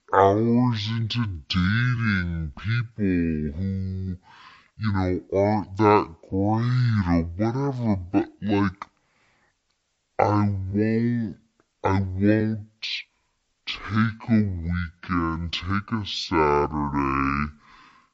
hours into dating people who, you know, aren't that great or whatever. But like I won't I won't take a weekend, take a Saturday